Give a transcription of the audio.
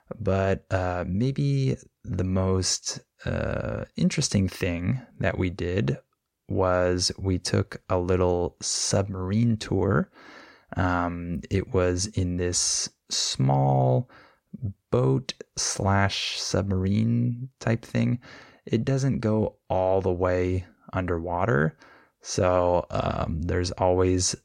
but uh, maybe the most uh, interesting thing that we did was we took a little submarine tour. Um, it was in this small, Boat slash submarine type thing, it doesn't go all the way underwater. So um, there's always